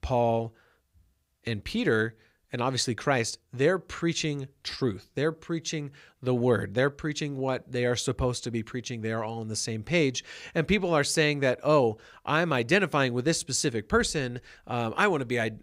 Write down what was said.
Paul, and Peter. And obviously, Christ, they're preaching truth. They're preaching the word. They're preaching what they are supposed to be preaching. They are all on the same page. And people are saying that, oh, I'm identifying with this specific person. Um,